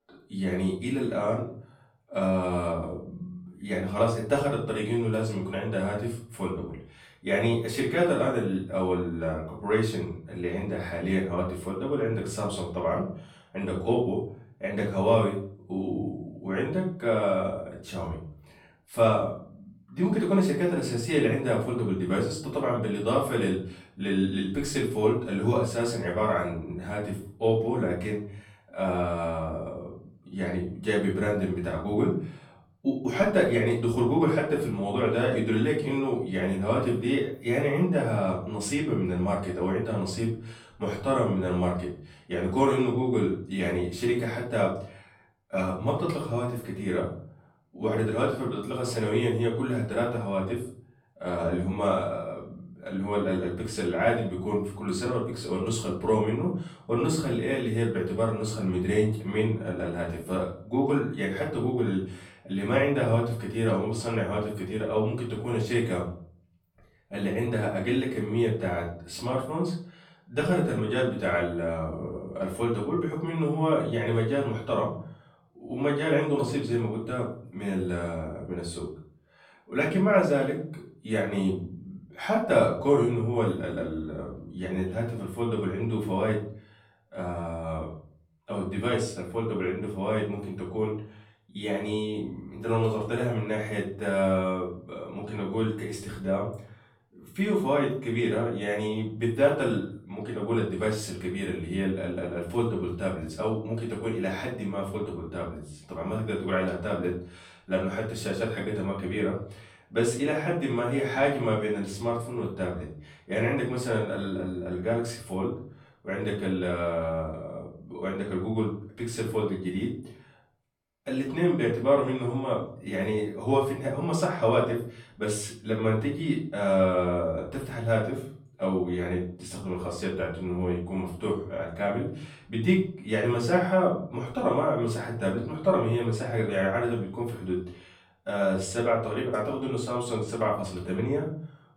يعني الى الان آه يعني خلاص اتخذت طريق انه لازم يكون عندها هاتف فولدبل يعني الشركات الان ال او الكوربوريشن اللي عندها حاليا هواتف فولدبل عندك سامسونج طبعا عندك اوبو عندك هواوي و... وعندك تشاومي ف دي ممكن تكون الشركات الاساسيه اللي عندها فولدبل ديفايسز طبعا بالاضافه لل... لل... للبيكسل فولد اللي هو اساسا عباره عن هاتف اوبو لكن آ... يعني جاي ببراند بتاع جوجل و... وحتى يعني دخول جوجل حتى في الموضوع ده يدل انه يعني الهواتف دي يعني عندها نصيبة من الماركت او عندها نصيب محترم من الماركت يعني كون انه جوجل يعني شركة حتى آ... ما بتطلق هواتف كثيرة وعدد الهواتف اللي بتطلقها سنويا هي كلها ثلاثة هواتف اللي هم اللي هو البكسل العادي بيكون في كل سنه والبكسل او النسخه البرو منه والنسخه الاي اللي هي باعتبار النسخه الميد من الهاتف فجوجل يعني حتى جوجل اللي ما عندها هواتف كثيره او ما بتصنع هواتف كتيرة او ممكن تكون الشركه اللي عندها اقل كميه بتاعت سمارت فونز دخلت المجال بتاع الفولدبل بحكم انه هو يعني مجال محترم ومجال عنده نصيب زي ما قلت من من السوق ولكن مع ذلك يعني حتى كون هو الـ الـ الـ يعني الهاتف الفولدبل عنده فوائد آه او الديفايس الفولدبل عنده فوائد ممكن تكون يعني اذا لو نظرت لها من ناحيه آه ممكن نقول كاستخدام فيه فوائد كبيره يعني بالذات ممكن نقول الديفايسز الكبيره اللي هي الفولدبل تابلتس او ممكن تكون الى حد ما فولدبل تابلتس طبعا ما تقدر تقول عليها تابلت لانه حتى الشاشات حقتها ما كبيره بس الى حد ما هي حاجه ما بين السمارت فون والتابلت يعني عندك مثلا الجالكسي فولد وعندك الـ وعندك الجوجل بيكسل فولد الجديد الاثنين باعتباره منه هم يعني هو في النهاية هم صح هواتف بس لما تجي تفتح الهاتف او يعني تستخدم الخاصيه بتاعته انه هو يكون مفتوح الكامل بديك يعني مساحه محترمه مساحه التابلت محترمه هي مساحه يعني عاده بتكون في حدود السبعة تقريبا اعتقد انه سامسونج